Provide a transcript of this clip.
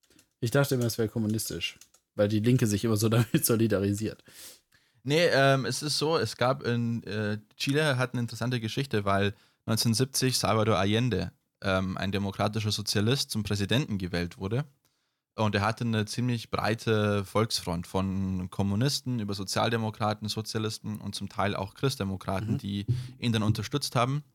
Ich dachte immer, es wäre kommunistisch, weil die Linke sich immer so damit solidarisiert. Nee, ähm, es ist so, es gab in äh, Chile, hat eine interessante Geschichte, weil 1970 Salvador Allende, ähm, ein demokratischer Sozialist, zum Präsidenten gewählt wurde. Und er hatte eine ziemlich breite Volksfront von Kommunisten über Sozialdemokraten, Sozialisten und zum Teil auch Christdemokraten, mhm. die ihn dann unterstützt haben.